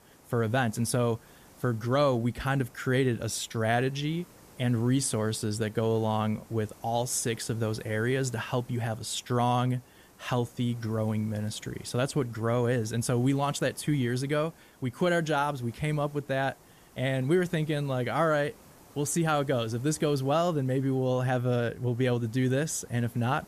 for events? And so for Grow, we kind of created a strategy and resources that go along with all six of those areas to help you have a strong, healthy, growing ministry. So that's what Grow is. And so we launched that two years ago. We quit our jobs, we came up with that and we were thinking like all right we'll see how it goes if this goes well then maybe we'll have a we'll be able to do this and if not